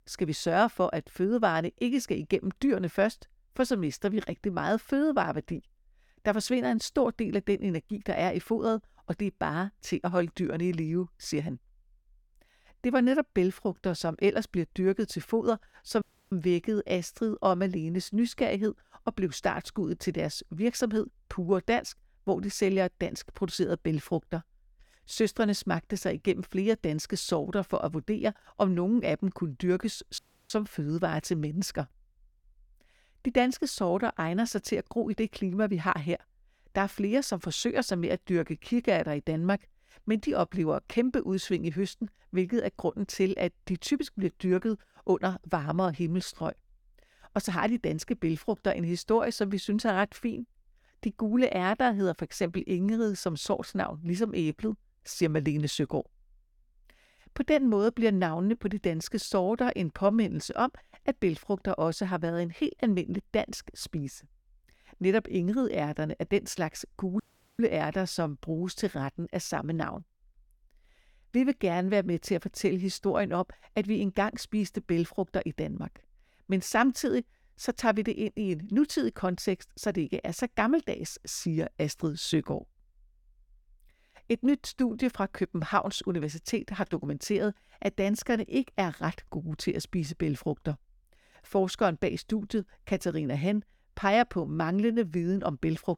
skal vi sørge for, at fødevarene ikke skal igennem dyrene først, for så mister vi rigtig meget fødevareværdi. Der forsvinder en stor del af den energi, der er i fodret, og det er bare til at holde dyrene i live, siger han. Det var netop bælfrugter, som ellers bliver dyrket til foder, som vækkede Astrid og Malenes nysgerrighed og blev startskuddet til deres virksomhed Pure Dansk, hvor de sælger dansk produceret bælfrugter. Søstrene smagte sig igennem flere danske sorter for at vurdere, om nogen af dem kunne dyrkes som fødevare til mennesker. De danske sorter egner sig til at gro i det klima, vi har her. Der er flere, som forsøger sig med at dyrke kirkeatter i Danmark, men de oplever kæmpe udsving i høsten, hvilket er grunden til, at de typisk bliver dyrket under varmere himmelstrøg. Og så har de danske bælfrugter en historie, som vi synes er ret fin. De gule ærter hedder for eksempel Ingrid som sortsnavn, ligesom æblet, siger Malene Søgaard. På den måde bliver navnene på de danske sorter en påmindelse om, at bælfrugter også har været en helt almindelig dansk spise. Netop Ingrid-ærterne er den slags gule ærter, som bruges til retten af samme navn. Vi vil gerne være med til at fortælle historien op, at vi engang spiste bælfrugter i Danmark. Men samtidig så tager vi det ind i en nutidig kontekst, så det ikke er så gammeldags, siger Astrid Søgaard. Et nyt studie fra Københavns Universitet har dokumenteret, at danskerne ikke er ret gode til at spise bælfrugter. Forskeren bag studiet, Katharina Han, peger på manglende viden om